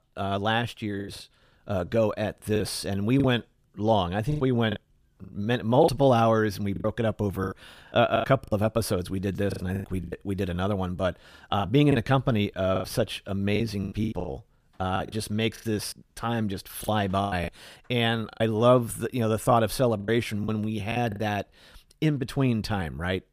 uh, last year's uh, go at this, and we went long, I think we went multiple hours and we broke it up over a couple of episodes we did this and I think we did we did another one but uh being in the company of such amazing people uh just makes this time just fly by and I love the, you know the thought of celebration when we had that in between time right